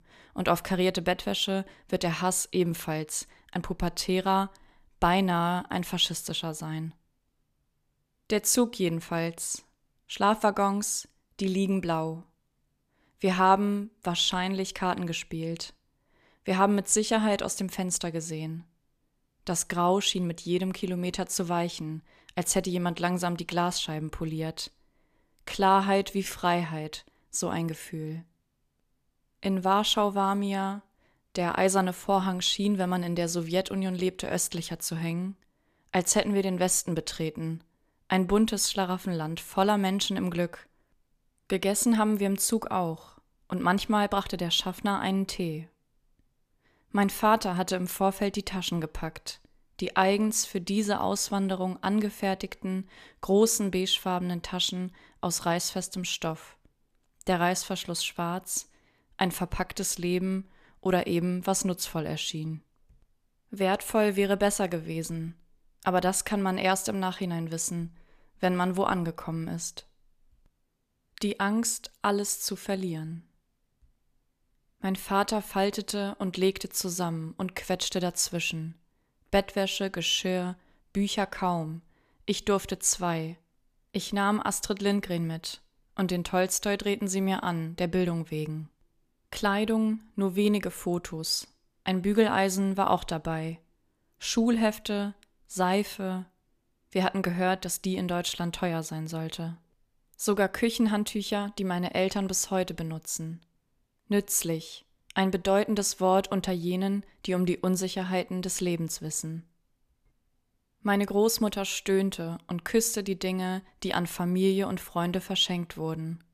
Und auf karierte Bettwäsche wird der Hass ebenfalls ein pubertärer Beinahe ein faschistischer sein. Der Zug jedenfalls. Schlafwaggons, die liegen blau. Wir haben wahrscheinlich Karten gespielt. Wir haben mit Sicherheit aus dem Fenster gesehen. Das Grau schien mit jedem Kilometer zu weichen, als hätte jemand langsam die Glasscheiben poliert. Klarheit wie Freiheit, so ein Gefühl. In Warschau war mir der eiserne Vorhang schien, wenn man in der Sowjetunion lebte, östlicher zu hängen, als hätten wir den Westen betreten, ein buntes Schlaraffenland voller Menschen im Glück. Gegessen haben wir im Zug auch, und manchmal brachte der Schaffner einen Tee. Mein Vater hatte im Vorfeld die Taschen gepackt, die eigens für diese Auswanderung angefertigten, großen beigefarbenen Taschen aus reißfestem Stoff. Der Reißverschluss schwarz, ein verpacktes Leben, oder eben was nutzvoll erschien. Wertvoll wäre besser gewesen, aber das kann man erst im Nachhinein wissen, wenn man wo angekommen ist. Die Angst, alles zu verlieren. Mein Vater faltete und legte zusammen und quetschte dazwischen. Bettwäsche, Geschirr, Bücher kaum, ich durfte zwei. Ich nahm Astrid Lindgren mit, und den Tolstoy drehten sie mir an, der Bildung wegen. Kleidung, nur wenige Fotos. Ein Bügeleisen war auch dabei. Schulhefte, Seife. Wir hatten gehört, dass die in Deutschland teuer sein sollte. Sogar Küchenhandtücher, die meine Eltern bis heute benutzen. Nützlich. Ein bedeutendes Wort unter jenen, die um die Unsicherheiten des Lebens wissen. Meine Großmutter stöhnte und küsste die Dinge, die an Familie und Freunde verschenkt wurden.